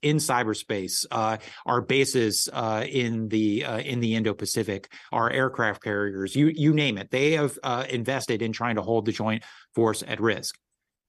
in cyberspace, uh, our bases uh, in the uh, in the Indo-Pacific, our aircraft carriers—you you name it—they have uh, invested in trying to hold the Joint Force at risk.